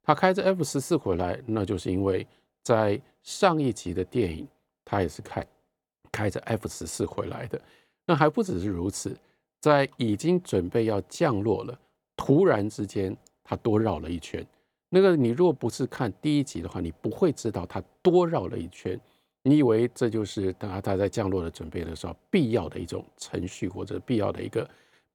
他开着 F 十四回来，那就是因为在上一集的电影，他也是开开着 F 十四回来的。那还不只是如此，在已经准备要降落了，突然之间他多绕了一圈。那个你若不是看第一集的话，你不会知道他多绕了一圈。你以为这就是等他他在降落的准备的时候必要的一种程序或者必要的一个